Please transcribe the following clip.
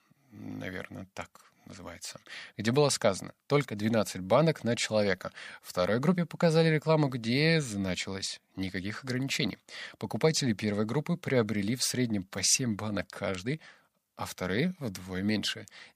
Наверное, так называется, где было сказано только 12 банок на человека. Второй группе показали рекламу, где значилось никаких ограничений. Покупатели первой группы приобрели в среднем по 7 банок каждый, а вторые вдвое меньше.